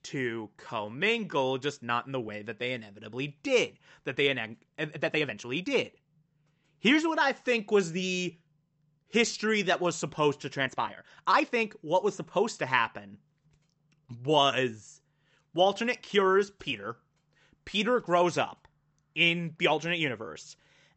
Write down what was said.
to commingle, just not in the way that they inevitably did—that they inek- that they eventually did. Here's what I think was the history that was supposed to transpire. I think what was supposed to happen was alternate cures. Peter. Peter grows up in the alternate universe